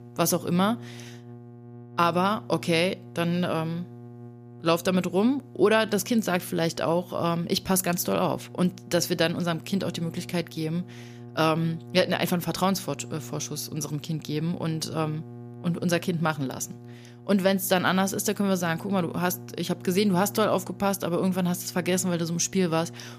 was auch immer. Aber okay, dann ähm, lauf damit rum. Oder das Kind sagt vielleicht auch, ähm, ich passe ganz doll auf. Und dass wir dann unserem Kind auch die Möglichkeit geben, ähm, ja, einfach einen Vertrauensvorschuss unserem Kind geben und, ähm, und unser Kind machen lassen. Und wenn es dann anders ist, dann können wir sagen, guck mal, du hast, ich habe gesehen, du hast doll aufgepasst, aber irgendwann hast du es vergessen, weil du so im Spiel warst.